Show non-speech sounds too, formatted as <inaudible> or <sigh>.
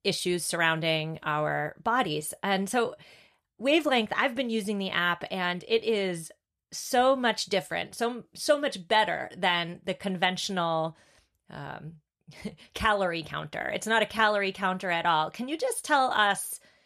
issues surrounding our bodies. And so, Wavelength. I've been using the app, and it is so much different, so so much better than the conventional um, <laughs> calorie counter. It's not a calorie counter at all. Can you just tell us,